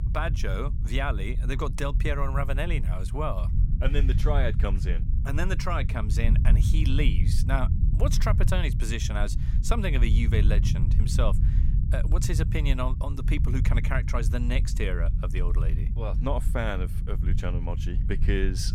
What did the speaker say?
Baggio, Vialli, and they've got Del Piero and Ravanelli now as well. And then the triad comes in. And then the triad comes in and he leaves. Now, what's Trapattoni's position as something of a Juve legend himself? Uh, what's his opinion on, on the people who kind of characterise the next era of the old lady? Well, not a fan of, of Luciano Mochi because